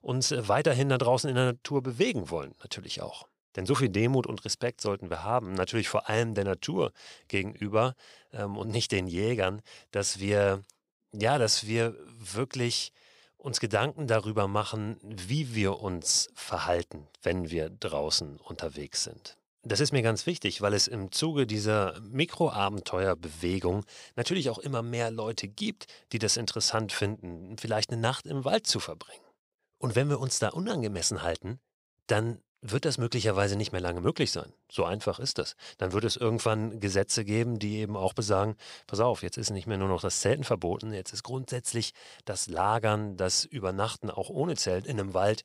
uns weiterhin da draußen in der Natur bewegen wollen, natürlich auch denn so viel Demut und Respekt sollten wir haben, natürlich vor allem der Natur gegenüber, ähm, und nicht den Jägern, dass wir, ja, dass wir wirklich uns Gedanken darüber machen, wie wir uns verhalten, wenn wir draußen unterwegs sind. Das ist mir ganz wichtig, weil es im Zuge dieser Mikroabenteuerbewegung natürlich auch immer mehr Leute gibt, die das interessant finden, vielleicht eine Nacht im Wald zu verbringen. Und wenn wir uns da unangemessen halten, dann wird das möglicherweise nicht mehr lange möglich sein? So einfach ist das. Dann wird es irgendwann Gesetze geben, die eben auch besagen, pass auf, jetzt ist nicht mehr nur noch das Zelten verboten, jetzt ist grundsätzlich das Lagern, das Übernachten auch ohne Zelt in einem Wald